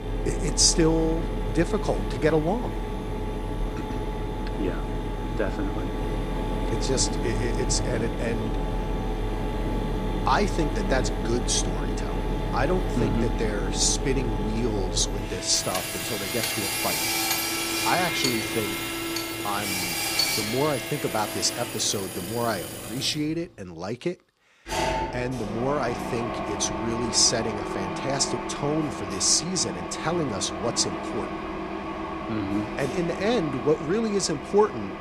it's still difficult to get along. yeah. Definitely. It's just, it, it's, and it, and I think that that's good storytelling. I don't think mm-hmm. that they're spinning wheels with this stuff until they get to a fight. I actually think I'm, the more I think about this episode, the more I appreciate it and like it. And the more I think it's really setting a fantastic tone for this season and telling us what's important. And in the end, what really is important